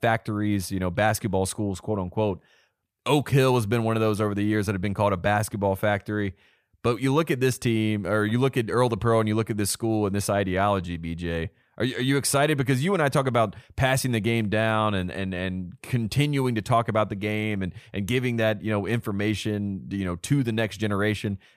factories. You know, basketball schools, quote unquote. Oak Hill has been one of those over the years that have been called a basketball factory, but you look at this team, or you look at Earl the Pearl, and you look at this school and this ideology. BJ, are are you excited? Because you and I talk about passing the game down and and and continuing to talk about the game and and giving that you know information you know to the next generation.